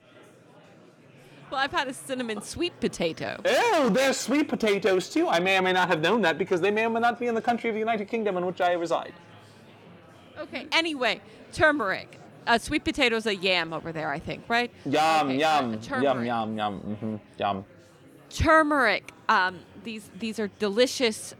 Well, I've had a cinnamon sweet potato. Oh, they're sweet potatoes too. I may or may not have known that because they may or may not be in the country of the United Kingdom in which I reside. Okay. Anyway, turmeric. A uh, sweet potato is a yam over there, I think. Right? Yum, okay, yum, a, a yum, yum, yum, yum. hmm Yum. Turmeric. Um, these these are delicious